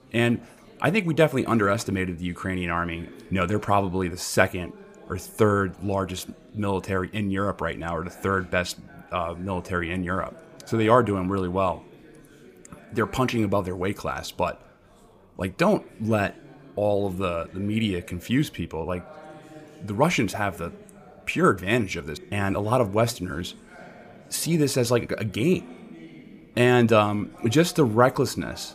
And I think we definitely underestimated the Ukrainian army. You know, they're probably the second or third largest military in Europe right now, or the third best uh, military in Europe. So they are doing really well. They're punching above their weight class, but like, don't let all of the, the media confuse people. Like, the Russians have the pure advantage of this. And a lot of Westerners see this as like a game. And um, just the recklessness